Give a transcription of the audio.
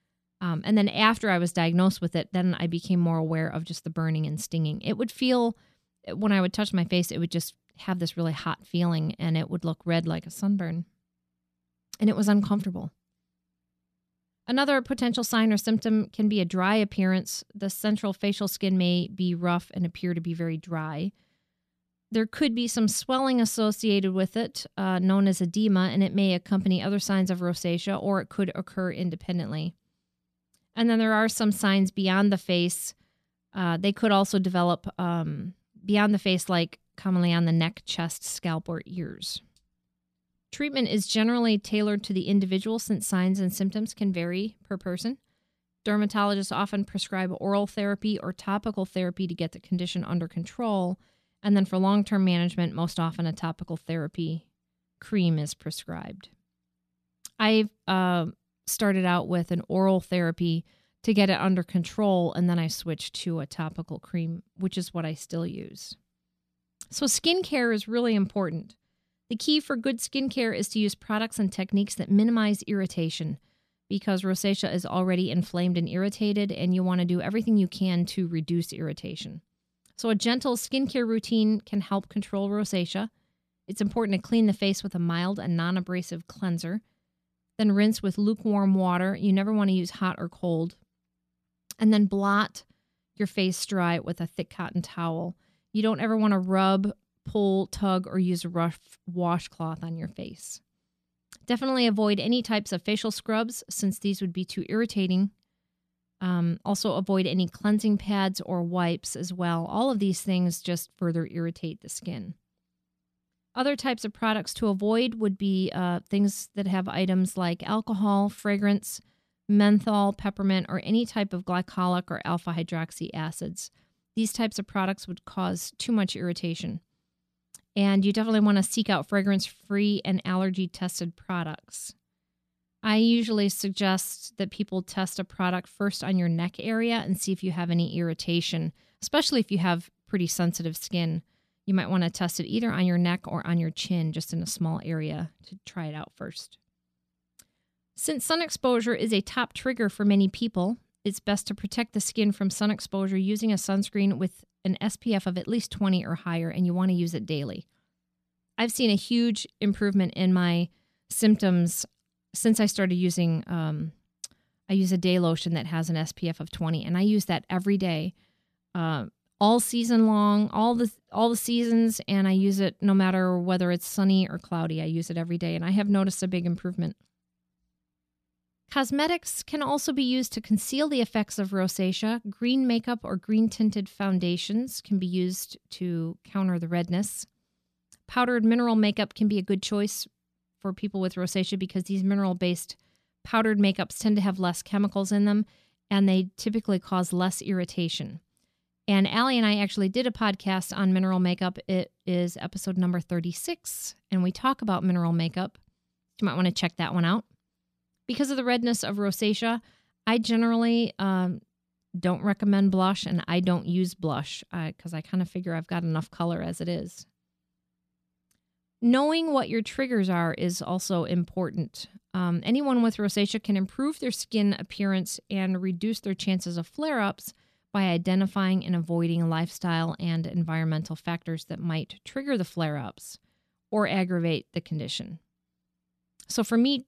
Um, and then after I was diagnosed with it, then I became more aware of just the burning and stinging. It would feel when I would touch my face, it would just. Have this really hot feeling, and it would look red like a sunburn. And it was uncomfortable. Another potential sign or symptom can be a dry appearance. The central facial skin may be rough and appear to be very dry. There could be some swelling associated with it, uh, known as edema, and it may accompany other signs of rosacea or it could occur independently. And then there are some signs beyond the face. Uh, they could also develop um, beyond the face, like. Commonly on the neck, chest, scalp, or ears. Treatment is generally tailored to the individual since signs and symptoms can vary per person. Dermatologists often prescribe oral therapy or topical therapy to get the condition under control. And then for long term management, most often a topical therapy cream is prescribed. I uh, started out with an oral therapy to get it under control, and then I switched to a topical cream, which is what I still use. So, skincare is really important. The key for good skincare is to use products and techniques that minimize irritation because rosacea is already inflamed and irritated, and you want to do everything you can to reduce irritation. So, a gentle skincare routine can help control rosacea. It's important to clean the face with a mild and non abrasive cleanser. Then, rinse with lukewarm water you never want to use hot or cold. And then, blot your face dry with a thick cotton towel. You don't ever want to rub, pull, tug, or use a rough washcloth on your face. Definitely avoid any types of facial scrubs since these would be too irritating. Um, also, avoid any cleansing pads or wipes as well. All of these things just further irritate the skin. Other types of products to avoid would be uh, things that have items like alcohol, fragrance, menthol, peppermint, or any type of glycolic or alpha hydroxy acids. These types of products would cause too much irritation. And you definitely want to seek out fragrance free and allergy tested products. I usually suggest that people test a product first on your neck area and see if you have any irritation, especially if you have pretty sensitive skin. You might want to test it either on your neck or on your chin, just in a small area to try it out first. Since sun exposure is a top trigger for many people, it's best to protect the skin from sun exposure using a sunscreen with an spf of at least 20 or higher and you want to use it daily i've seen a huge improvement in my symptoms since i started using um, i use a day lotion that has an spf of 20 and i use that every day uh, all season long all the all the seasons and i use it no matter whether it's sunny or cloudy i use it every day and i have noticed a big improvement Cosmetics can also be used to conceal the effects of rosacea. Green makeup or green tinted foundations can be used to counter the redness. Powdered mineral makeup can be a good choice for people with rosacea because these mineral based powdered makeups tend to have less chemicals in them and they typically cause less irritation. And Allie and I actually did a podcast on mineral makeup. It is episode number 36, and we talk about mineral makeup. You might want to check that one out because of the redness of rosacea i generally um, don't recommend blush and i don't use blush because uh, i kind of figure i've got enough color as it is knowing what your triggers are is also important um, anyone with rosacea can improve their skin appearance and reduce their chances of flare-ups by identifying and avoiding lifestyle and environmental factors that might trigger the flare-ups or aggravate the condition so for me